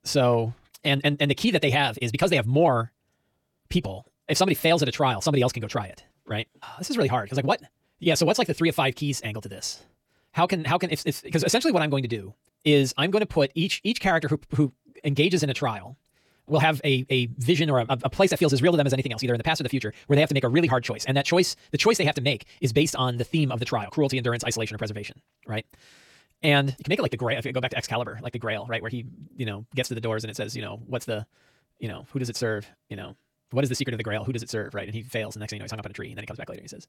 so and and and the key that they have is because they have more people if somebody fails at a trial somebody else can go try it right this is really hard because like what yeah so what's like the three of five keys angle to this how can how can if if because essentially what i'm going to do is i'm going to put each each character who who engages in a trial will have a a vision or a, a place that feels as real to them as anything else either in the past or the future where they have to make a really hard choice and that choice the choice they have to make is based on the theme of the trial cruelty endurance isolation or preservation right and you can make it like the grail if you go back to excalibur like the grail right where he you know gets to the doors and it says you know what's the you know who does it serve you know what is the secret of the grail who does it serve right and he fails and the next thing you know he's hung up on a tree and then he comes back later and he says